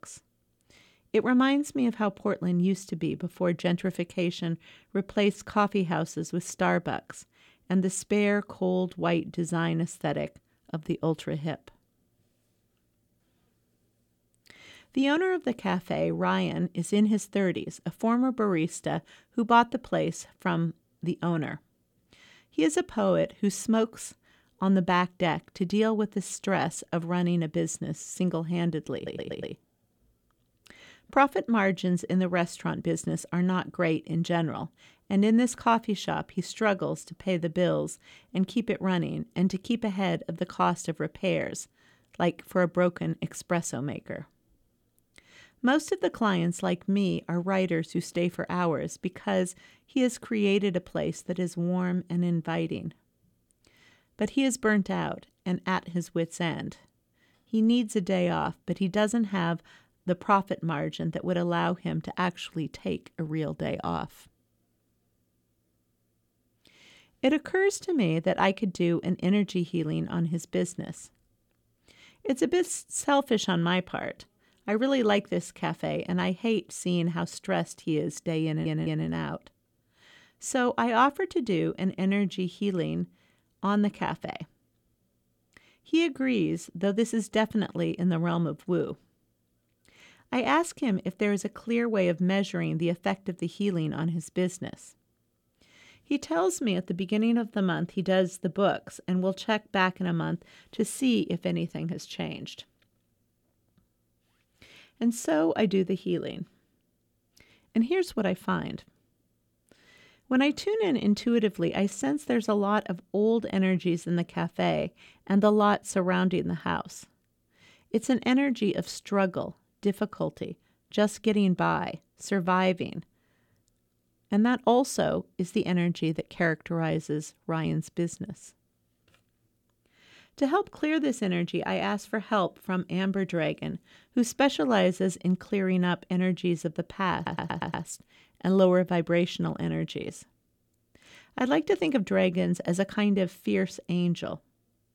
It reminds me of how Portland used to be before gentrification replaced coffee houses with Starbucks and the spare, cold, white design aesthetic of the ultra hip. The owner of the cafe, Ryan, is in his 30s, a former barista who bought the place from the owner. He is a poet who smokes on the back deck to deal with the stress of running a business single handedly. Profit margins in the restaurant business are not great in general, and in this coffee shop he struggles to pay the bills and keep it running and to keep ahead of the cost of repairs, like for a broken espresso maker. Most of the clients, like me, are writers who stay for hours because he has created a place that is warm and inviting. But he is burnt out and at his wits' end. He needs a day off, but he doesn't have the profit margin that would allow him to actually take a real day off. It occurs to me that I could do an energy healing on his business. It's a bit selfish on my part. I really like this cafe and I hate seeing how stressed he is day in and out. So I offer to do an energy healing on the cafe. He agrees, though this is definitely in the realm of woo. I ask him if there is a clear way of measuring the effect of the healing on his business. He tells me at the beginning of the month he does the books and will check back in a month to see if anything has changed. And so I do the healing. And here's what I find. When I tune in intuitively, I sense there's a lot of old energies in the cafe and the lot surrounding the house. It's an energy of struggle, difficulty, just getting by, surviving. And that also is the energy that characterizes Ryan's business. To help clear this energy, I ask for help from Amber Dragon, who specializes in clearing up energies of the past and lower vibrational energies. I'd like to think of dragons as a kind of fierce angel.